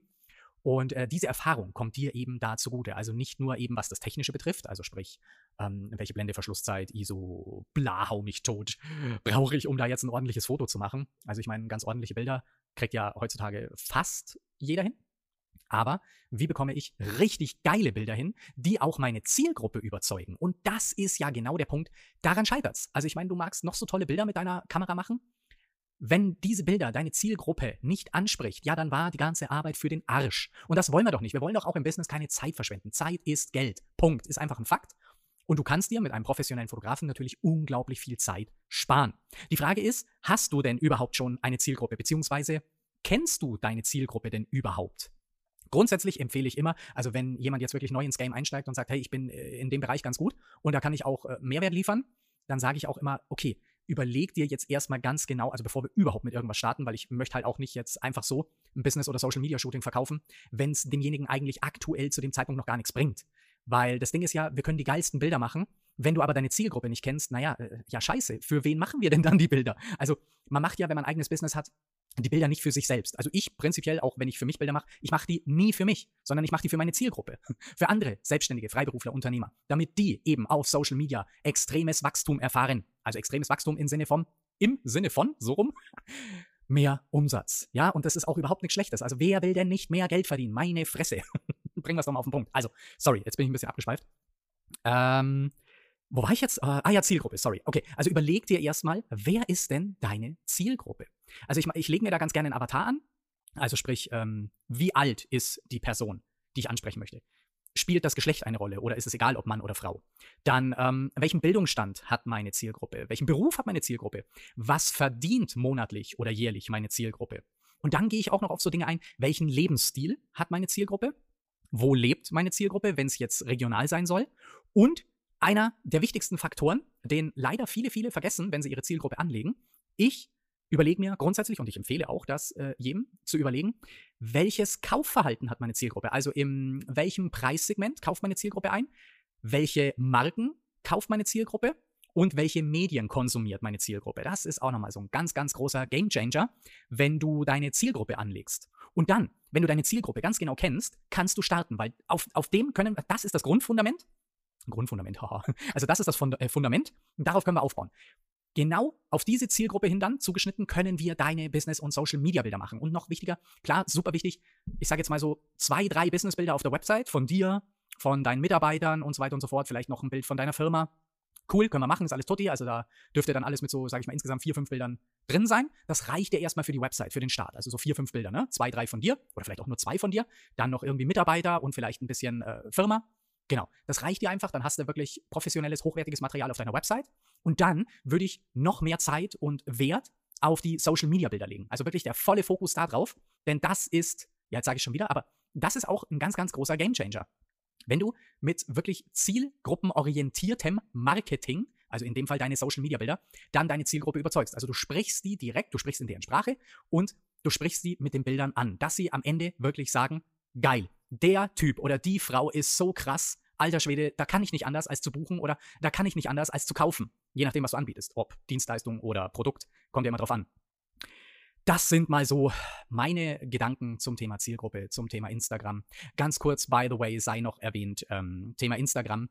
Und äh, diese Erfahrung kommt dir eben da zugute. Also, nicht nur eben was das Technische betrifft, also, sprich, ähm, welche Blendeverschlusszeit, ISO, bla, hau mich tot, brauche ich, um da jetzt ein ordentliches Foto zu machen. Also, ich meine, ganz ordentliche Bilder kriegt ja heutzutage fast jeder hin. Aber wie bekomme ich richtig geile Bilder hin, die auch meine Zielgruppe überzeugen? Und das ist ja genau der Punkt, daran scheitert es. Also ich meine, du magst noch so tolle Bilder mit deiner Kamera machen. Wenn diese Bilder deine Zielgruppe nicht anspricht, ja, dann war die ganze Arbeit für den Arsch. Und das wollen wir doch nicht. Wir wollen doch auch im Business keine Zeit verschwenden. Zeit ist Geld. Punkt. Ist einfach ein Fakt. Und du kannst dir mit einem professionellen Fotografen natürlich unglaublich viel Zeit sparen. Die Frage ist, hast du denn überhaupt schon eine Zielgruppe, beziehungsweise kennst du deine Zielgruppe denn überhaupt? Grundsätzlich empfehle ich immer, also wenn jemand jetzt wirklich neu ins Game einsteigt und sagt, hey, ich bin in dem Bereich ganz gut und da kann ich auch Mehrwert liefern, dann sage ich auch immer, okay. Überleg dir jetzt erstmal ganz genau, also bevor wir überhaupt mit irgendwas starten, weil ich möchte halt auch nicht jetzt einfach so ein Business oder Social Media Shooting verkaufen, wenn es demjenigen eigentlich aktuell zu dem Zeitpunkt noch gar nichts bringt. Weil das Ding ist ja, wir können die geilsten Bilder machen, wenn du aber deine Zielgruppe nicht kennst, na ja, äh, ja Scheiße. Für wen machen wir denn dann die Bilder? Also man macht ja, wenn man eigenes Business hat. Die Bilder nicht für sich selbst. Also ich prinzipiell, auch wenn ich für mich Bilder mache, ich mache die nie für mich, sondern ich mache die für meine Zielgruppe. Für andere selbstständige Freiberufler, Unternehmer, damit die eben auf Social Media extremes Wachstum erfahren. Also extremes Wachstum im Sinne von, im Sinne von, so rum, mehr Umsatz. Ja, und das ist auch überhaupt nichts Schlechtes. Also wer will denn nicht mehr Geld verdienen? Meine Fresse. Bringen wir es doch mal auf den Punkt. Also, sorry, jetzt bin ich ein bisschen abgeschweift. Ähm, wo war ich jetzt? Äh, ah ja, Zielgruppe, sorry. Okay. Also überleg dir erstmal, wer ist denn deine Zielgruppe? Also, ich, ich lege mir da ganz gerne einen Avatar an. Also sprich, ähm, wie alt ist die Person, die ich ansprechen möchte? Spielt das Geschlecht eine Rolle oder ist es egal, ob Mann oder Frau? Dann, ähm, welchen Bildungsstand hat meine Zielgruppe? Welchen Beruf hat meine Zielgruppe? Was verdient monatlich oder jährlich meine Zielgruppe? Und dann gehe ich auch noch auf so Dinge ein, welchen Lebensstil hat meine Zielgruppe? Wo lebt meine Zielgruppe, wenn es jetzt regional sein soll? Und einer der wichtigsten Faktoren, den leider viele, viele vergessen, wenn sie ihre Zielgruppe anlegen, ich überlege mir grundsätzlich und ich empfehle auch das äh, jedem zu überlegen, welches Kaufverhalten hat meine Zielgruppe? Also in welchem Preissegment kauft meine Zielgruppe ein? Welche Marken kauft meine Zielgruppe? Und welche Medien konsumiert meine Zielgruppe? Das ist auch nochmal so ein ganz, ganz großer Game Changer, wenn du deine Zielgruppe anlegst. Und dann... Wenn du deine Zielgruppe ganz genau kennst, kannst du starten, weil auf auf dem können das ist das Grundfundament Grundfundament, haha. also das ist das Fund- äh, Fundament. Und darauf können wir aufbauen. Genau auf diese Zielgruppe hin dann zugeschnitten können wir deine Business und Social Media Bilder machen. Und noch wichtiger, klar super wichtig, ich sage jetzt mal so zwei drei Business Bilder auf der Website von dir von deinen Mitarbeitern und so weiter und so fort vielleicht noch ein Bild von deiner Firma cool können wir machen ist alles Totti. also da dürfte dann alles mit so sage ich mal insgesamt vier fünf Bildern drin sein das reicht dir erstmal für die Website für den Start also so vier fünf Bilder ne zwei drei von dir oder vielleicht auch nur zwei von dir dann noch irgendwie Mitarbeiter und vielleicht ein bisschen äh, Firma genau das reicht dir einfach dann hast du wirklich professionelles hochwertiges Material auf deiner Website und dann würde ich noch mehr Zeit und Wert auf die Social Media Bilder legen. Also wirklich der volle Fokus da drauf. Denn das ist, ja, jetzt sage ich schon wieder, aber das ist auch ein ganz, ganz großer Game Changer. Wenn du mit wirklich zielgruppenorientiertem Marketing, also in dem Fall deine Social Media Bilder, dann deine Zielgruppe überzeugst. Also du sprichst die direkt, du sprichst in deren Sprache. Und du sprichst sie mit den Bildern an, dass sie am Ende wirklich sagen, geil, der Typ oder die Frau ist so krass, alter Schwede, da kann ich nicht anders als zu buchen oder da kann ich nicht anders als zu kaufen. Je nachdem, was du anbietest. Ob Dienstleistung oder Produkt. Kommt ja immer drauf an. Das sind mal so meine Gedanken zum Thema Zielgruppe, zum Thema Instagram. Ganz kurz, by the way, sei noch erwähnt, ähm, Thema Instagram.